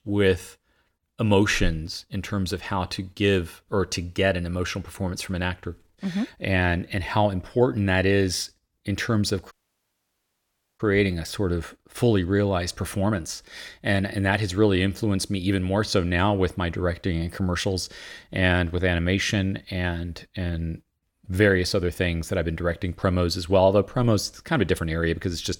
with emotions in terms of how to give or to get an emotional performance from an actor mm-hmm. and and how important that is in terms of creating a sort of fully realized performance. And and that has really influenced me even more so now with my directing and commercials and with animation and and various other things that I've been directing promos as well. Though promos is kind of a different area because it's